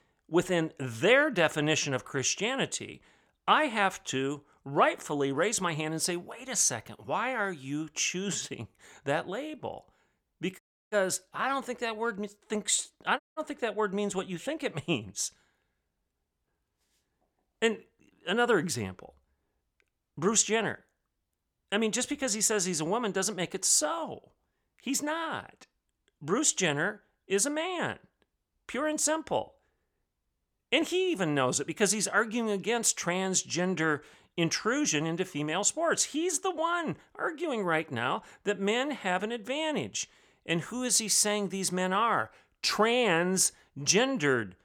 within their definition of Christianity, I have to rightfully raise my hand and say, wait a second, why are you choosing that label? Because I don't think that word thinks I don't think that word means what you think it means. And another example Bruce Jenner. I mean, just because he says he's a woman doesn't make it so. He's not. Bruce Jenner is a man, pure and simple. And he even knows it because he's arguing against transgender intrusion into female sports. He's the one arguing right now that men have an advantage. And who is he saying these men are? Transgendered